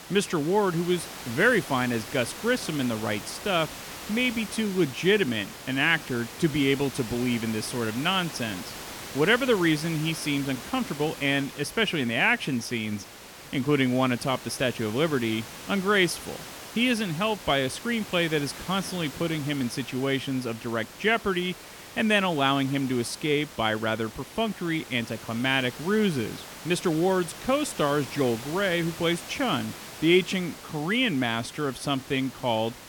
Mr. Ward, who was very fine as Gus Grissom in The Right Stuff, may be too legitimate an actor to be able to believe in this sort of nonsense. Whatever the reason, he seems uncomfortable and, especially in the action scenes, including one atop the Statue of Liberty, ungraceful he isn't helped by a screenplay that is constantly putting him in situations of direct jeopardy and then allowing him to escape by rather perfunctory anticlimactic ruses mr wards co-stars joel gray who plays chun the ancient korean master of something called